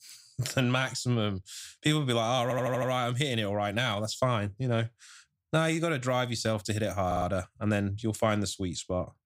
than maximum, people will be like, "All right, I'm hitting it all right now. That's fine," you know. No, you got to drive yourself to hit it harder and then you'll find the sweet spot.